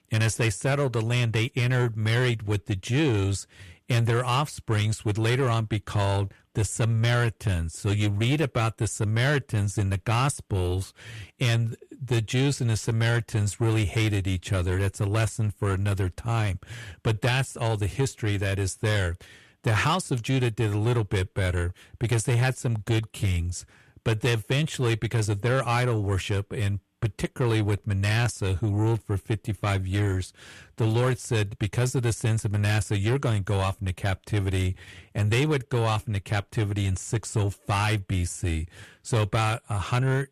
And as they settled the land, they entered married with the Jews and their offsprings would later on be called the Samaritans. So you read about the Samaritans in the gospels and. The Jews and the Samaritans really hated each other. That's a lesson for another time, but that's all the history that is there. The house of Judah did a little bit better because they had some good kings, but they eventually, because of their idol worship, and particularly with Manasseh who ruled for 55 years, the Lord said, because of the sins of Manasseh, you're going to go off into captivity. And they would go off into captivity in 605 BC. So about a hundred.